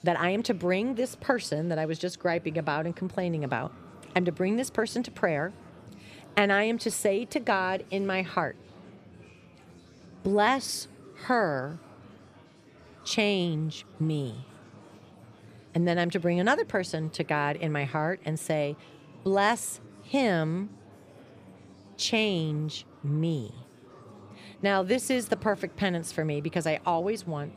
that I am to bring this person that I was just griping about and complaining about, I'm to bring this person to prayer. And I am to say to God in my heart, bless her. Change me. And then I'm to bring another person to God in my heart and say, Bless him. Change me. Now, this is the perfect penance for me because I always want